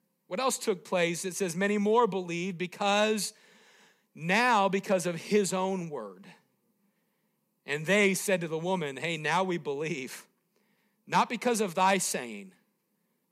What else took place? It says, many more believed because now, because of his own word. And they said to the woman, hey, now we believe. Not because of thy saying,